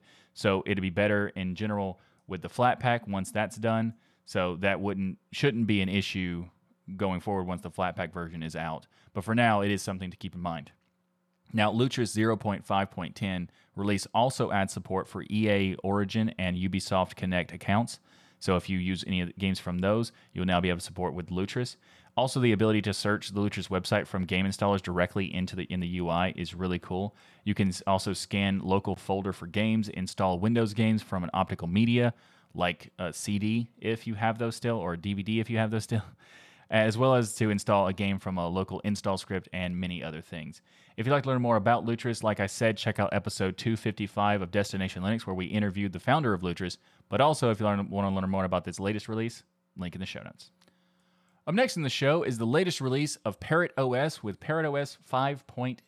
so it'd be better in general with the Flatpak once that's done. So that wouldn't shouldn't be an issue going forward once the Flatpak version is out. But for now, it is something to keep in mind. Now, Lutris 0.5.10 release also adds support for EA Origin and Ubisoft Connect accounts. So if you use any games from those, you will now be able to support with Lutris. Also, the ability to search the Lutris website from game installers directly into the in the UI is really cool. You can also scan local folder for games, install Windows games from an optical media like a CD if you have those still, or a DVD if you have those still, as well as to install a game from a local install script and many other things. If you'd like to learn more about Lutris, like I said, check out episode 255 of Destination Linux where we interviewed the founder of Lutris. But also, if you want to learn more about this latest release, link in the show notes. Up next in the show is the latest release of Parrot OS with Parrot OS